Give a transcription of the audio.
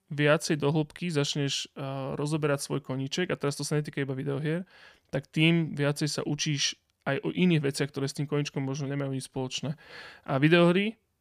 viacej do hĺbky začneš uh, rozoberať svoj koníček, a teraz to sa netýka iba videohier, tak tým viacej sa učíš aj o iných veciach, ktoré s tým koničkom možno nemajú nič spoločné. A videohry,